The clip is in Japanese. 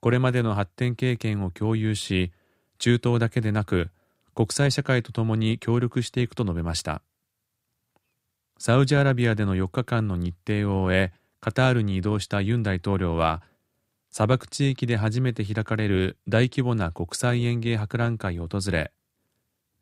これまでの発展経験を共有し中東だけでなく国際社会とともに協力していくと述べましたサウジアラビアでの4日間の日程を終えカタールに移動したユン大統領は砂漠地域で初めて開かれる大規模な国際園芸博覧会を訪れ